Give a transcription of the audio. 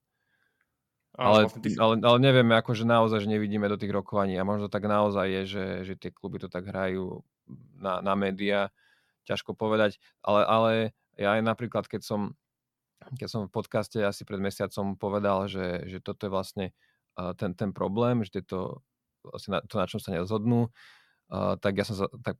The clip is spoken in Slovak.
Ale ale, ale nevieme akože naozaj že nevidíme do tých rokovaní a možno tak naozaj je že že tie kluby to tak hrajú na, na médiá, ťažko povedať, ale, ale ja aj napríklad, keď som, keď som v podcaste asi pred mesiacom povedal, že, že toto je vlastne uh, ten, ten problém, že je to, vlastne na, to, na čom sa nezhodnú, uh, tak, ja som sa, tak